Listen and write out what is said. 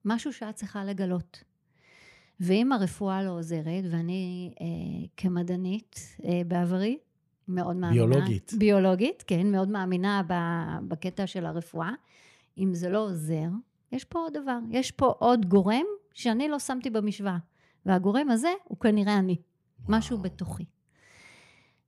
משהו שאת צריכה לגלות. ואם הרפואה לא עוזרת, ואני אה, כמדענית אה, בעברי, מאוד ביולוגית. מאמינה. ביולוגית. ביולוגית, כן, מאוד מאמינה בקטע של הרפואה. אם זה לא עוזר, יש פה עוד דבר. יש פה עוד גורם שאני לא שמתי במשוואה. והגורם הזה הוא כנראה אני. וואו. משהו בתוכי.